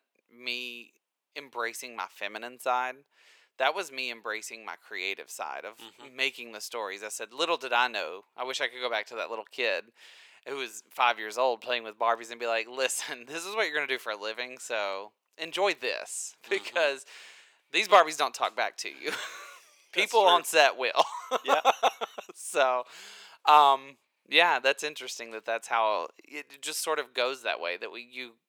me embracing my feminine side, that was me embracing my creative side of mm-hmm. making the stories. I said, little did I know, I wish I could go back to that little kid who was five years old playing with Barbies and be like, listen, this is what you're going to do for a living. So enjoy this because. Mm-hmm. These Barbies don't talk back to you. People true. on set will. yeah. So, um, yeah, that's interesting. That that's how it just sort of goes that way. That we you